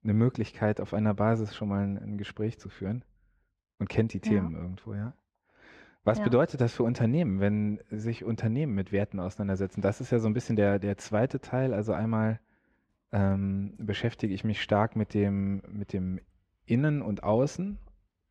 Möglichkeit, auf einer Basis schon mal ein, ein Gespräch zu führen. Und kennt die Themen ja. irgendwo, ja. Was ja. bedeutet das für Unternehmen, wenn sich Unternehmen mit Werten auseinandersetzen? Das ist ja so ein bisschen der der zweite Teil, also einmal. Beschäftige ich mich stark mit dem mit dem Innen und Außen